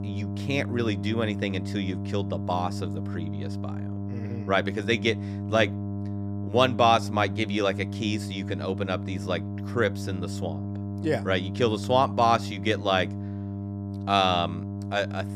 you can't really do anything until you've killed the boss of the previous biome, mm-hmm. right? Because they get like one boss might give you like a key so you can open up these like crypts in the swamp, yeah. Right? You kill the swamp boss, you get like um, a, a